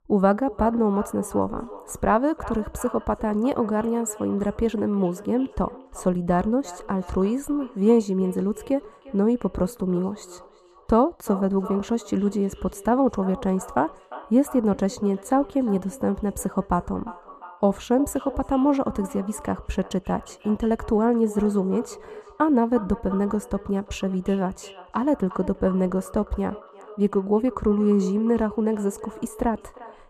Uwaga, padną mocne słowa. Sprawy, których psychopata nie ogarnia swoim drapieżnym mózgiem, to solidarność, altruizm, więzi międzyludzkie, no i po prostu miłość. To, co według większości ludzi jest podstawą człowieczeństwa, jest jednocześnie całkiem niedostępne psychopatom. Owszem, psychopata może o tych zjawiskach przeczytać, intelektualnie zrozumieć, a nawet do pewnego stopnia przewidywać, ale tylko do pewnego stopnia. W jego głowie króluje zimny rachunek zysków i strat,